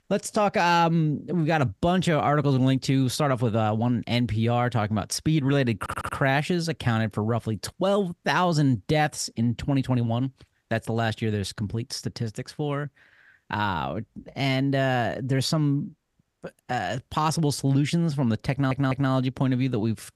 let's talk. Um, we've got a bunch of articles going to link to. Start off with uh, one NPR talking about speed-related crashes accounted for roughly twelve thousand deaths in twenty twenty one. That's the last year there's complete statistics for. Uh, and uh, there's some uh, possible solutions from the technology point of view that we've